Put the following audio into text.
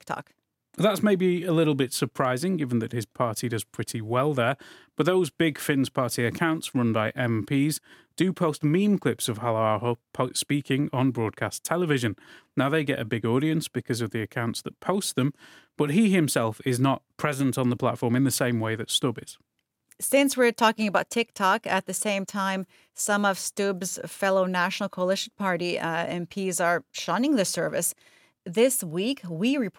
That's maybe a little bit surprising, given that his party does pretty well there. But those big Finns Party accounts run by MPs do post meme clips of Halaho speaking on broadcast television. Now, they get a big audience because of the accounts that post them. But he himself is not present on the platform in the same way that Stubb is. Since we're talking about TikTok, at the same time, some of Stubb's fellow National Coalition Party uh, MPs are shunning the service. This week, we